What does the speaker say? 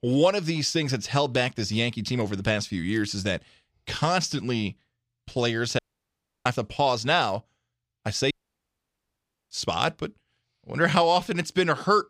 one of these things that's held back this yankee team over the past few years is that constantly players have even if i have to pause now i say spot but Wonder how often it's been hurt